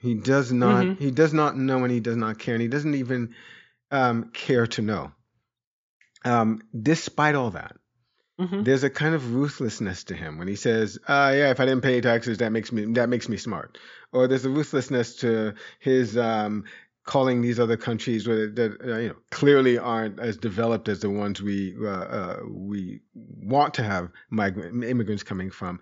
He does not. Mm-hmm. He does not know, and he does not care, and he doesn't even um, care to know. Um, despite all that, mm-hmm. there's a kind of ruthlessness to him when he says, uh, "Yeah, if I didn't pay taxes, that makes me. That makes me smart." Or there's a ruthlessness to his. Um, calling these other countries where they, that uh, you know, clearly aren't as developed as the ones we, uh, uh, we want to have migra- immigrants coming from